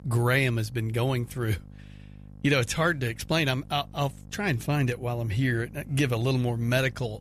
graham has been going through you know it's hard to explain i'm i'll, I'll try and find it while i'm here and give a little more medical